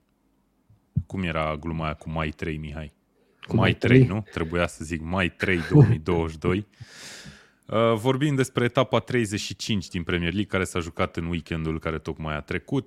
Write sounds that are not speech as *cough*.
cum era gluma aia cu mai 3, Mihai? Cu mai 3? 3, nu? Trebuia să zic mai 3 2022. *laughs* Vorbim despre etapa 35 din Premier League, care s-a jucat în weekendul care tocmai a